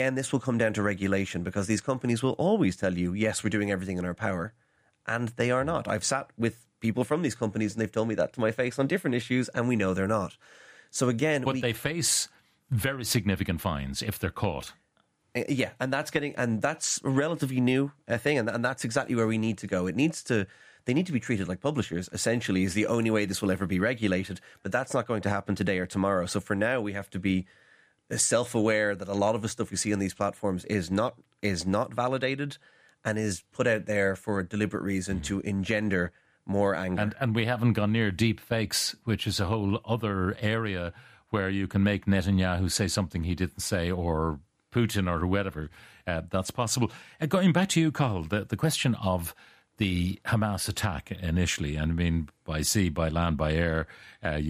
this will come down to regulation because these companies will always tell you, yes, we're doing everything in our power. And they are not. I've sat with people from these companies and they've told me that to my face on different issues and we know they're not. So, again, what we- they face very significant fines if they're caught yeah and that's getting and that's a relatively new thing and that's exactly where we need to go it needs to they need to be treated like publishers essentially is the only way this will ever be regulated but that's not going to happen today or tomorrow so for now we have to be self-aware that a lot of the stuff we see on these platforms is not is not validated and is put out there for a deliberate reason to engender more anger and, and we haven't gone near deep fakes which is a whole other area where you can make Netanyahu say something he didn't say, or Putin, or whatever—that's uh, possible. Uh, going back to you, Karl, the, the question of the Hamas attack initially, and I mean by sea, by land, by air, uh,